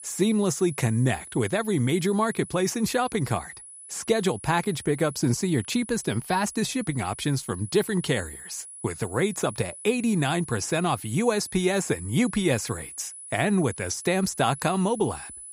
seamlessly connect with every major marketplace and shopping cart. Schedule package pickups and see your cheapest and fastest shipping options from different carriers. With rates up to 89% off USPS and UPS rates. And with the Stamps.com mobile app,